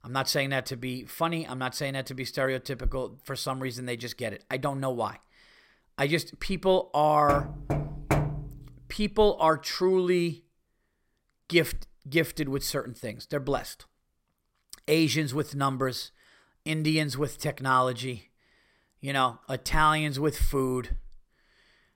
I'm not saying that to be funny. I'm not saying that to be stereotypical. For some reason, they just get it. I don't know why. I just, people are. People are truly gift, gifted with certain things. They're blessed. Asians with numbers, Indians with technology, you know, Italians with food.